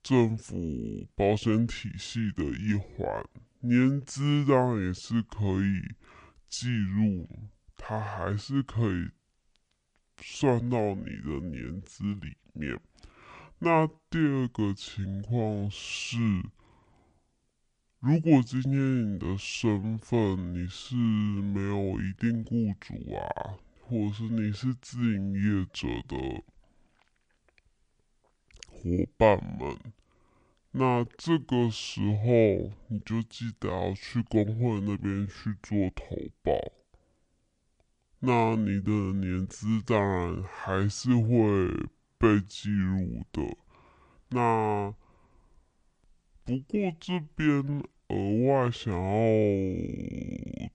政府保险体系的一环，年资当然也是可以计入，它还是可以算到你的年资里面。那第二个情况是。如果今天你的身份你是没有一定雇主啊，或者是你是自营业者的伙伴们，那这个时候你就记得要去工会那边去做投保。那你的年资当然还是会被计入的。那不过这边额外想要